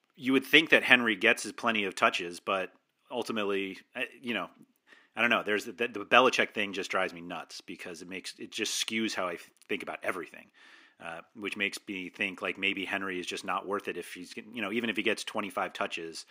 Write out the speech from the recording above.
you would think that henry gets his plenty of touches but Ultimately, you know, I don't know. There's the, the Belichick thing; just drives me nuts because it makes it just skews how I think about everything, uh, which makes me think like maybe Henry is just not worth it. If he's, you know, even if he gets 25 touches,